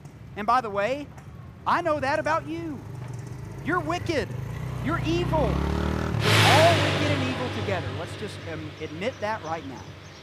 And by the way, I know that about you. You're wicked. You're evil. We're all wicked and evil together. Let's just admit that right now.